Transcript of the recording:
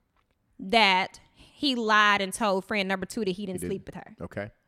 that he lied and told friend number two that he didn't, he didn't sleep with her okay